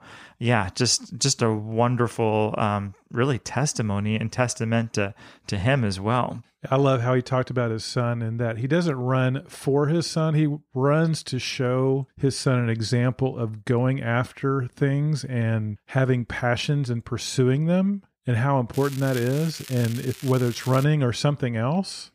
yeah just just a wonderful um, really testimony and testament to to him as well i love how he talked about his son and that he doesn't run for his son he runs to show his son an example of going after things and having passions and pursuing them and how important that is and if whether it's running or something else